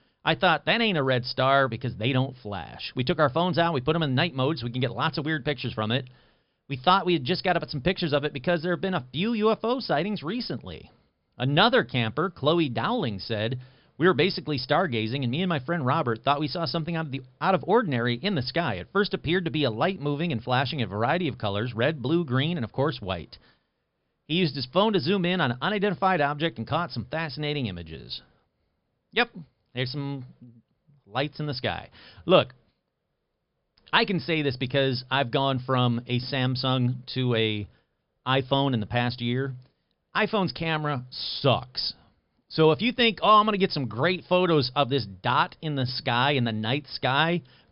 i thought that ain't a red star because they don't flash we took our phones out we put them in night mode so we can get lots of weird pictures from it we thought we had just got up at some pictures of it because there have been a few ufo sightings recently. another camper chloe dowling said we were basically stargazing and me and my friend robert thought we saw something out of the out of ordinary in the sky it first appeared to be a light moving and flashing a variety of colors red blue green and of course white he used his phone to zoom in on an unidentified object and caught some fascinating images yep. There's some lights in the sky. Look, I can say this because I've gone from a Samsung to an iPhone in the past year. iPhone's camera sucks. So if you think, oh, I'm going to get some great photos of this dot in the sky, in the night sky,